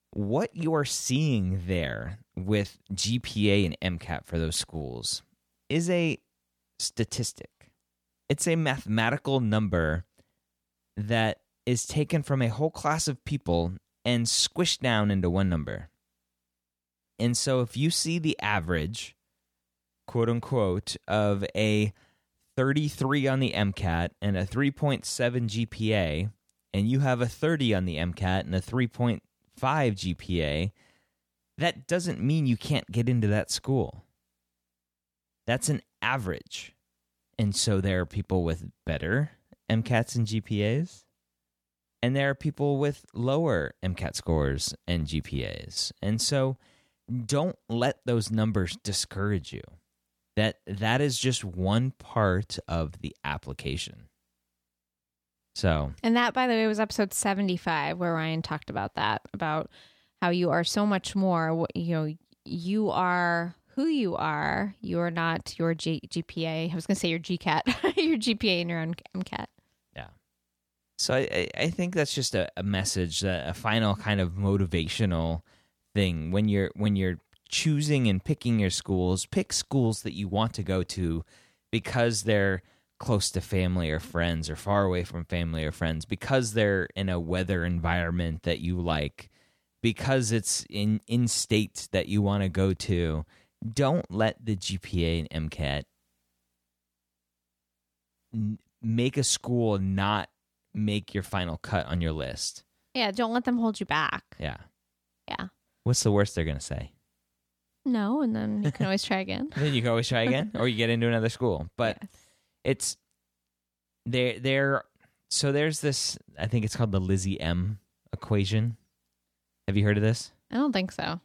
what you are seeing there with GPA and MCAT for those schools is a statistic. It's a mathematical number that is taken from a whole class of people. And squished down into one number. And so, if you see the average, quote unquote, of a 33 on the MCAT and a 3.7 GPA, and you have a 30 on the MCAT and a 3.5 GPA, that doesn't mean you can't get into that school. That's an average. And so, there are people with better MCATs and GPAs and there are people with lower MCAT scores and GPAs. And so don't let those numbers discourage you. That that is just one part of the application. So And that by the way was episode 75 where Ryan talked about that about how you are so much more you know you are who you are. You're not your G- GPA. I was going to say your Gcat, your GPA and your own MCAT. So I, I think that's just a message, a final kind of motivational thing. When you're when you're choosing and picking your schools, pick schools that you want to go to because they're close to family or friends, or far away from family or friends because they're in a weather environment that you like, because it's in in state that you want to go to. Don't let the GPA and MCAT n- make a school not make your final cut on your list yeah don't let them hold you back yeah yeah what's the worst they're gonna say no and then you can always try again then you can always try again or you get into another school but yeah. it's there there so there's this i think it's called the lizzie m equation have you heard of this i don't think so